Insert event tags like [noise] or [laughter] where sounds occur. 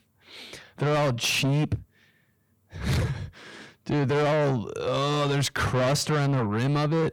They're all cheap. [laughs] dude, they're all, oh, there's crust around the rim of it.